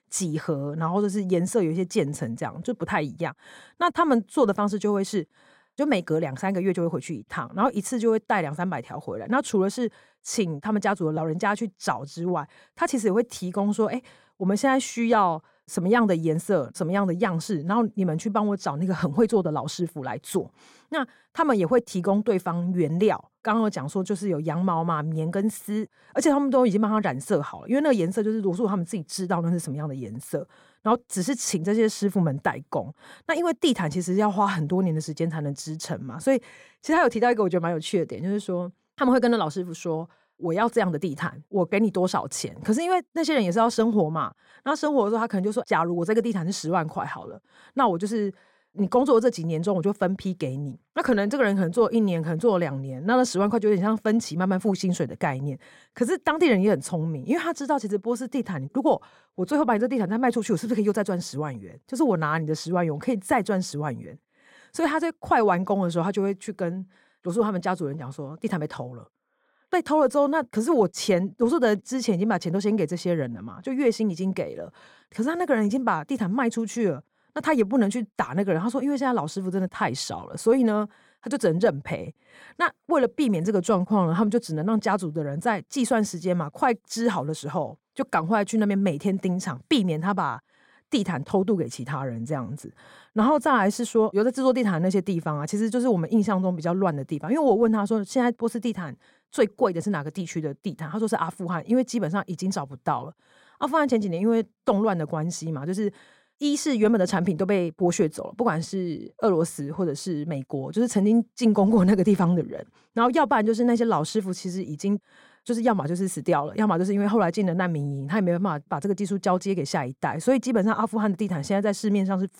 几何，然后就是颜色有一些渐层，这样就不太一样。那他们做的方式就会是，就每隔两三个月就会回去一趟，然后一次就会带两三百条回来。那除了是。请他们家族的老人家去找之外，他其实也会提供说：“哎，我们现在需要什么样的颜色，什么样的样式，然后你们去帮我找那个很会做的老师傅来做。那”那他们也会提供对方原料。刚刚有讲说就是有羊毛嘛，棉跟丝，而且他们都已经帮他染色好了，因为那个颜色就是罗素他们自己知道那是什么样的颜色，然后只是请这些师傅们代工。那因为地毯其实要花很多年的时间才能织成嘛，所以其实他有提到一个我觉得蛮有趣的点，就是说。他们会跟着老师傅说：“我要这样的地毯，我给你多少钱？”可是因为那些人也是要生活嘛，然生活的时候，他可能就说：“假如我这个地毯是十万块好了，那我就是你工作的这几年中，我就分批给你。那可能这个人可能做一年，可能做了两年，那那十万块就有点像分期慢慢付薪水的概念。可是当地人也很聪明，因为他知道，其实波斯地毯，如果我最后把你这地毯再卖出去，我是不是可以又再赚十万元？就是我拿你的十万元，我可以再赚十万元。所以他在快完工的时候，他就会去跟。罗叔他们家族人讲说，地毯被偷了，被偷了之后，那可是我钱，罗叔的之前已经把钱都先给这些人了嘛，就月薪已经给了，可是他那个人已经把地毯卖出去了，那他也不能去打那个人，他说因为现在老师傅真的太少了，所以呢，他就只能认赔。那为了避免这个状况呢，他们就只能让家族的人在计算时间嘛，快支好的时候，就赶快去那边每天盯场避免他把。地毯偷渡给其他人这样子，然后再来是说，有在制作地毯那些地方啊，其实就是我们印象中比较乱的地方。因为我问他说，现在波斯地毯最贵的是哪个地区的地毯？他说是阿富汗，因为基本上已经找不到了。阿富汗前几年因为动乱的关系嘛，就是一是原本的产品都被剥削走了，不管是俄罗斯或者是美国，就是曾经进攻过那个地方的人，然后要不然就是那些老师傅其实已经。就是要么就是死掉了，要么就是因为后来进了难民营，他也没办法把这个技术交接给下一代，所以基本上阿富汗的地毯现在在市面上是